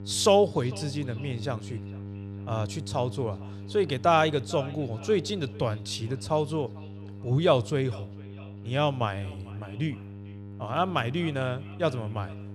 收回资金的面向去啊、呃、去操作啊，所以给大家一个忠告、哦：最近的短期的操作不要追红，你要买买绿、哦、啊，那买绿呢要怎么买